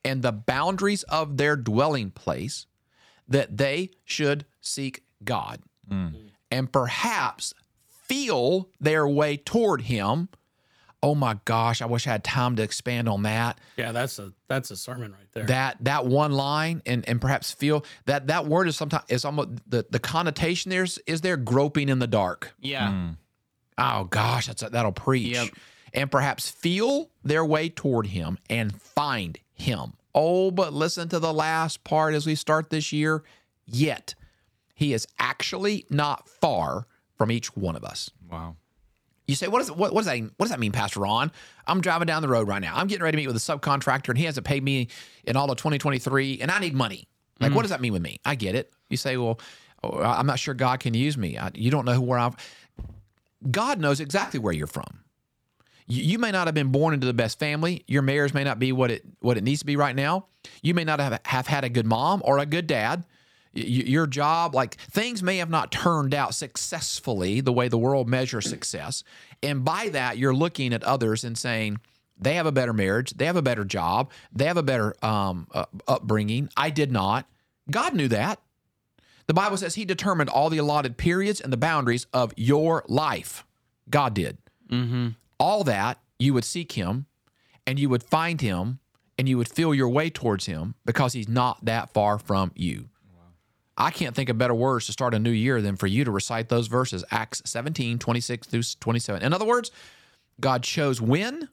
And the boundaries of their dwelling place, that they should seek God mm-hmm. and perhaps feel their way toward him. Oh my gosh, I wish I had time to expand on that. Yeah, that's a that's a sermon right there. That that one line and, and perhaps feel that that word is sometimes it's almost the, the connotation there's is, is there groping in the dark. Yeah. Mm. Oh gosh, that's a, that'll preach. Yep. And perhaps feel their way toward him and find him him oh but listen to the last part as we start this year yet he is actually not far from each one of us wow you say what, is, what, what, does, that, what does that mean pastor ron i'm driving down the road right now i'm getting ready to meet with a subcontractor and he hasn't paid me in all of 2023 and i need money like mm-hmm. what does that mean with me i get it you say well i'm not sure god can use me you don't know where i'm god knows exactly where you're from you may not have been born into the best family. Your marriage may not be what it what it needs to be right now. You may not have, have had a good mom or a good dad. Y- your job, like things may have not turned out successfully the way the world measures success. And by that, you're looking at others and saying, they have a better marriage, they have a better job, they have a better um, uh, upbringing. I did not. God knew that. The Bible says He determined all the allotted periods and the boundaries of your life. God did. Mm hmm. All that you would seek him and you would find him and you would feel your way towards him because he's not that far from you. Wow. I can't think of better words to start a new year than for you to recite those verses, Acts 17, 26 through 27. In other words, God chose when,